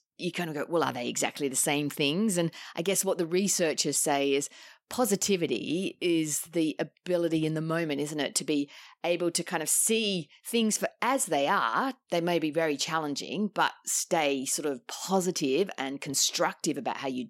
you kind of go well are they exactly the same things and i guess what the researchers say is positivity is the ability in the moment isn't it to be able to kind of see things for as they are they may be very challenging but stay sort of positive and constructive about how you